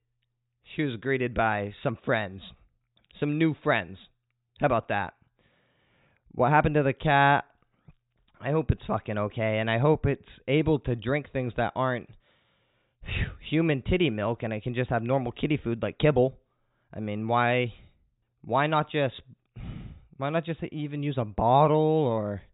she was greeted by some friends, some new friends. How about that? What happened to the cat? I hope it's fucking okay, and I hope it's able to drink things that aren't human titty milk, and it can just have normal kitty food like kibble. I mean, why, why not just, why not just even use a bottle or